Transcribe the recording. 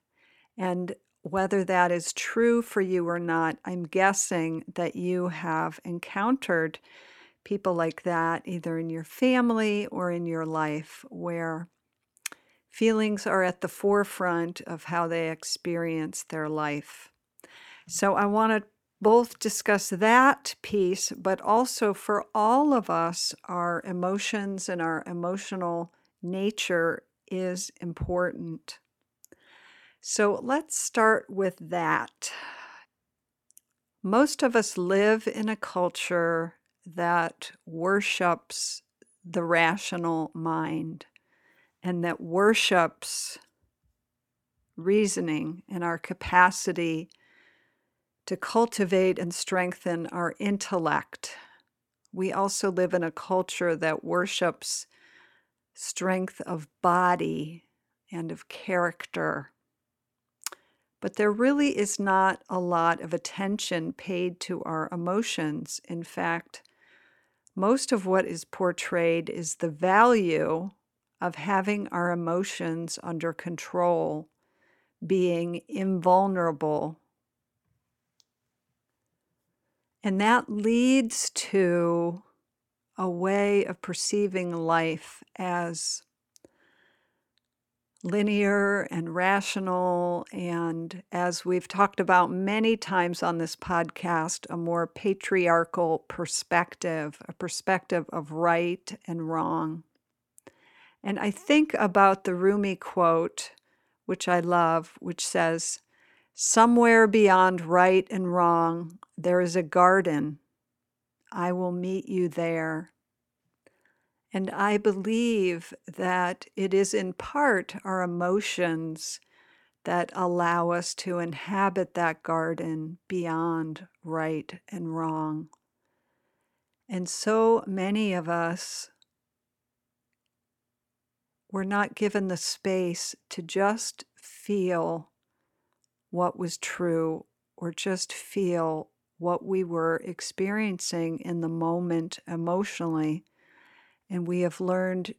And whether that is true for you or not, I'm guessing that you have encountered people like that either in your family or in your life where feelings are at the forefront of how they experience their life. So I want to. Both discuss that piece, but also for all of us, our emotions and our emotional nature is important. So let's start with that. Most of us live in a culture that worships the rational mind and that worships reasoning and our capacity. To cultivate and strengthen our intellect. We also live in a culture that worships strength of body and of character. But there really is not a lot of attention paid to our emotions. In fact, most of what is portrayed is the value of having our emotions under control, being invulnerable. And that leads to a way of perceiving life as linear and rational. And as we've talked about many times on this podcast, a more patriarchal perspective, a perspective of right and wrong. And I think about the Rumi quote, which I love, which says, somewhere beyond right and wrong, there is a garden. I will meet you there. And I believe that it is in part our emotions that allow us to inhabit that garden beyond right and wrong. And so many of us were not given the space to just feel what was true or just feel. What we were experiencing in the moment emotionally. And we have learned